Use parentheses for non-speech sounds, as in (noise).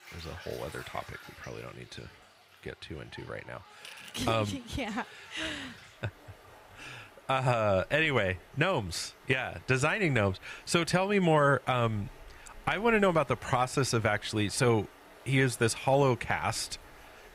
is a whole other topic. We probably don't need to get two and into right now um, (laughs) yeah uh anyway gnomes yeah designing gnomes so tell me more um I want to know about the process of actually so he is this hollow cast